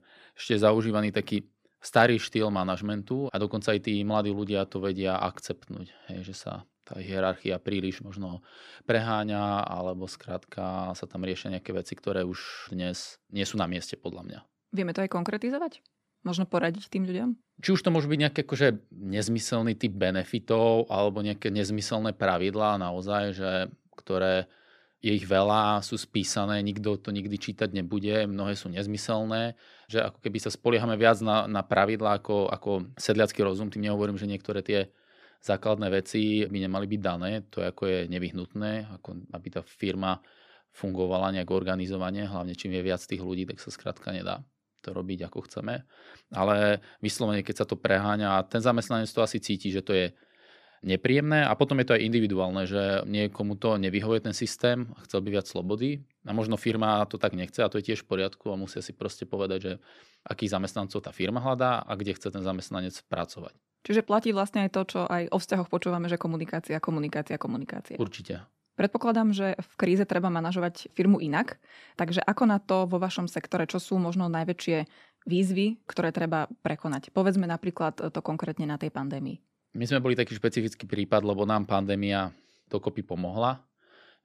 ešte zaužívaný taký starý štýl manažmentu a dokonca aj tí mladí ľudia to vedia akceptnúť, hej, že sa tá hierarchia príliš možno preháňa alebo skrátka sa tam riešia nejaké veci, ktoré už dnes nie sú na mieste podľa mňa. Vieme to aj konkretizovať? Možno poradiť tým ľuďom? Či už to môže byť nejaký akože, nezmyselný typ benefitov alebo nejaké nezmyselné pravidlá naozaj, že, ktoré je ich veľa, sú spísané, nikto to nikdy čítať nebude, mnohé sú nezmyselné, že ako keby sa spoliehame viac na, na pravidla ako, ako sedliacký rozum, tým nehovorím, že niektoré tie základné veci by nemali byť dané, to je ako je nevyhnutné, aby tá firma fungovala nejak organizovanie, hlavne čím je viac tých ľudí, tak sa skrátka nedá to robiť ako chceme, ale vyslovene, keď sa to preháňa a ten zamestnanec to asi cíti, že to je Nepríjemné a potom je to aj individuálne, že niekomu to nevyhovuje ten systém, a chcel by viac slobody. A možno firma to tak nechce a to je tiež v poriadku a musia si proste povedať, že aký zamestnancov tá firma hľadá a kde chce ten zamestnanec pracovať. Čiže platí vlastne aj to, čo aj o vzťahoch počúvame, že komunikácia, komunikácia, komunikácia. Určite. Predpokladám, že v kríze treba manažovať firmu inak. Takže ako na to vo vašom sektore, čo sú možno najväčšie výzvy, ktoré treba prekonať? Povedzme napríklad to konkrétne na tej pandémii. My sme boli taký špecifický prípad, lebo nám pandémia dokopy pomohla